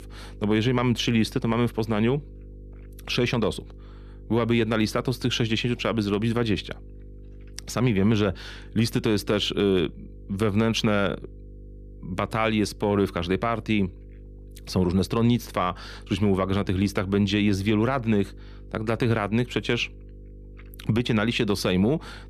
No bo jeżeli mamy trzy listy, to mamy w Poznaniu 60 osób. Byłaby jedna lista, to z tych 60 trzeba by zrobić 20. Sami wiemy, że listy to jest też yy, wewnętrzne Batalie, spory w każdej partii, są różne stronnictwa. Zwróćmy uwagę, że na tych listach będzie, jest wielu radnych. Tak? Dla tych radnych przecież. Bycie na liście do Sejmu